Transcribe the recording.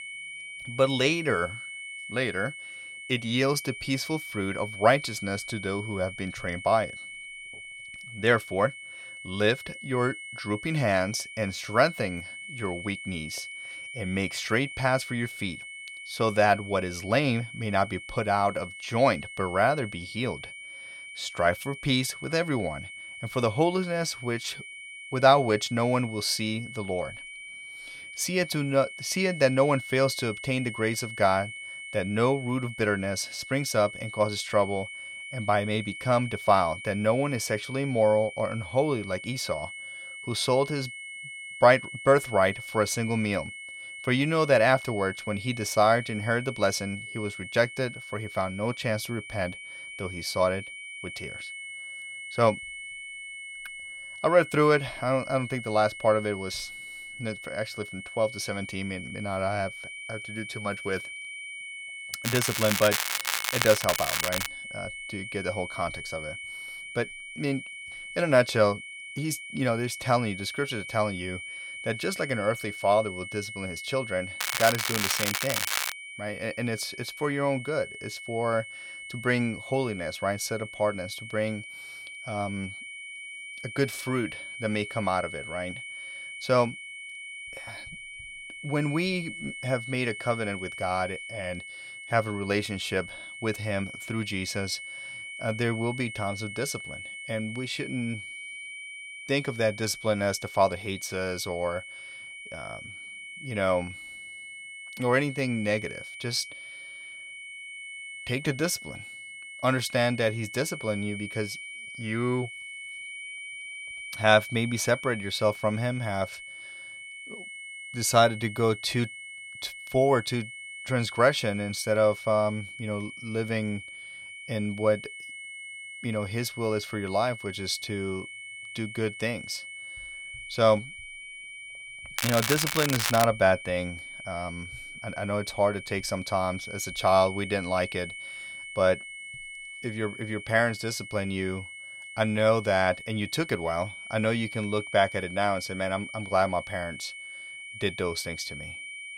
but later later it yields the peaceful fruit of righteousness to those who have been trained by it therefore lift your drooping hands and strengthen your weak knees and make straight paths for your feet so that what is lame may not be put out of joint but rather be healed strive for peace with everyone and for the holiness which without which no one will see the lord see it, to no, see it that no one fails to obtain the grace of god that no root of bitterness springs up and causes trouble and by it may become defiled that no one is sexually immoral or unholy like esau who sold his bride, birthright for a single meal for you know that afterwards when he desired to inherit the blessing he was rejected for he found no chance to repent though he sought it with tears. so. I read through it. I don't, I don't think the last part of it was you know, actually from 12 to 17. It may mean, may have, I have to do too much with discipline, but it does help out, right? Uh, to get the whole context of it. But, I mean, in a nutshell, he's, you know, there's telling you, the scriptures are telling you that just like an earthly father will discipline his children, God is doing the same thing, right? And, and it's, it's for your own good. It's for to bring holiness, right? Set apartness, to bring, um, a good fruit that may come out of it, right? So, when we have made a covenant with God and have a relationship with Him through Jesus, uh, there will be times of discipline. And we shouldn't think of that discipline as the Father hates us or, um, you know, or anything negative. Just take the discipline, understand that He's disciplining you because you have maybe separated yourself from him have decided to go too forward to transgression instead of um you know living in what you know his will is for your life which is to do good things so you know discipline is not a bad thing um i, I know it's hard to take sometimes as a child we didn't like it but if your if your parents discipline you I know that and you took it well. I know you can look back at it now and say, "Man, I'm I'm glad my parents did those things to me."